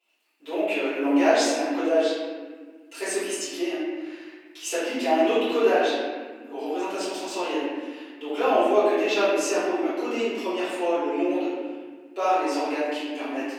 Donc euh, le langage, c'est un codage très sophistiqué hein, qui s'applique à un autre codage, aux représentations sensorielles. Donc là, on voit que déjà notre cerveau, il va coder une première fois le monde. Les organes qui lui